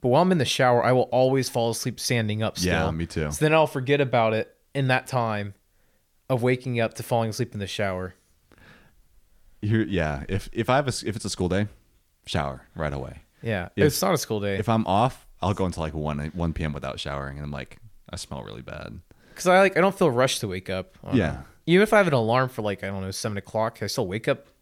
but while I'm in the shower, I will always fall asleep standing up. Still. Yeah, me too. So then I'll forget about it in that time of waking up to falling asleep in the shower. You're, yeah. If if I have a if it's a school day, shower right away. Yeah, if, if it's not a school day. If I'm off. I'll go into like, 1 one p.m. without showering, and I'm like, I smell really bad. Because I, like, I don't feel rushed to wake up. Um, yeah. Even if I have an alarm for, like, I don't know, 7 o'clock, I still wake up,